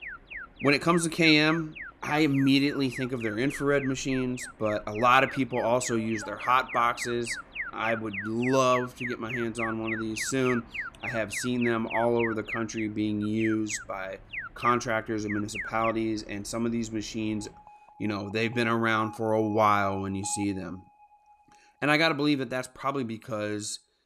When it comes to KM, I immediately think of their infrared machines, but a lot of people also use their hot boxes. I would love to get my hands on one of these soon. I have seen them all over the country being used by contractors and municipalities, and some of these machines, you know, they've been around for a while when you see them. And I got to believe that that's probably because.